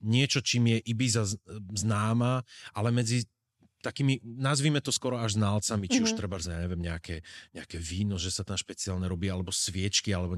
niečo, čím je Ibiza známa, ale medzi takými, nazvíme to skoro až ználcami, či mm-hmm. už treba, ja neviem, nejaké, nejaké víno, že sa tam špeciálne robí, alebo sviečky, alebo